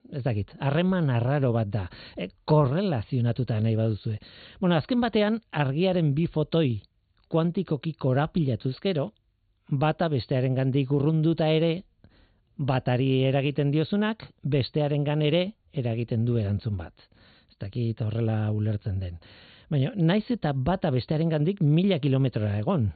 ez dakit, harreman arraro bat da, e, korrelazionatuta nahi baduzue. Eh? Bueno, azken batean, argiaren bi fotoi kuantikoki korapilatuz gero, bata bestearen gandik urrunduta ere, batari eragiten diozunak, bestearen ere eragiten du erantzun bat. Ez dakit horrela ulertzen den. Baina, naiz eta bata bestearen gandik mila kilometrora egon,